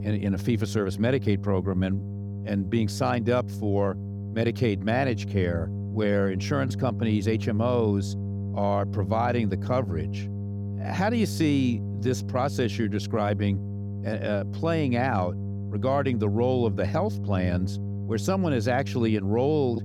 in, in a fee for service Medicaid program and, and being signed up for Medicaid managed care, where insurance companies, HMOs, are providing the coverage. How do you see this process you're describing uh, playing out regarding the role of the health plans? Where someone is actually enrolled